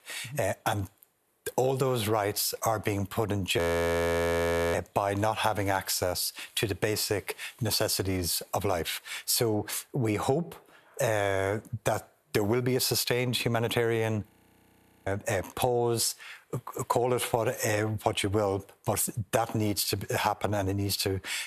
Uh, and all those rights are being put in jeopardy uh, by not having access to the basic necessities of life. So we hope uh, that there will be a sustained humanitarian uh, uh, pause, call it what, uh, what you will. But that needs to happen and it needs to